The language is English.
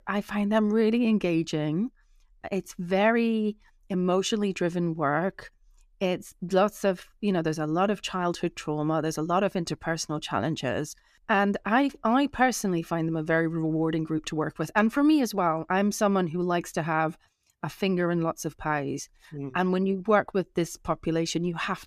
I find them really engaging. It's very emotionally driven work. It's lots of you know. There's a lot of childhood trauma. There's a lot of interpersonal challenges and i i personally find them a very rewarding group to work with and for me as well i'm someone who likes to have a finger in lots of pies mm. and when you work with this population you have